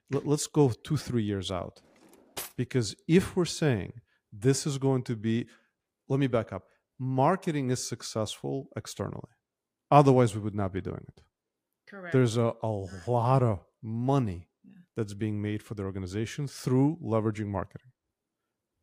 Let, let's go two three years out, because if we're saying this is going to be, let me back up. Marketing is successful externally; otherwise, we would not be doing it. Correct. There's a, a lot of money yeah. that's being made for the organization through leveraging marketing.